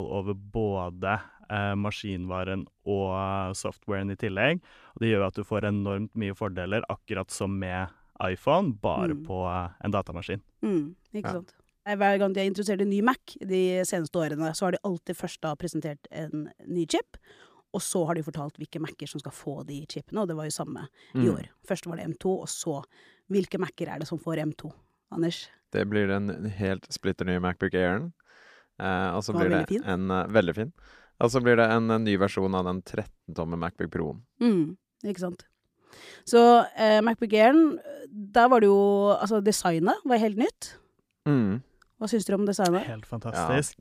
over både eh, maskinvaren og softwaren i tillegg. Og det gjør at du får enormt mye fordeler, akkurat som med iPhone, bare mm. på en datamaskin. Mm, ikke ja. sant? Hver gang de er interessert i en ny Mac, de seneste årene, så har de alltid først da presentert en ny chip. Og så har de fortalt hvilke Mac-er som skal få de chipene, og det var jo samme mm. i år. Først var det M2, og så Hvilke Mac-er er det som får M2, Anders? Det blir den helt splitter nye Macbook Air. Veldig fin. Og så blir det en, en ny versjon av den 13-tomme Macbook Pro-en. Mm, så uh, Macbook Air'en der var det jo Altså designet var helt nytt. Mm. Hva syns dere om designet? Helt Fantastisk.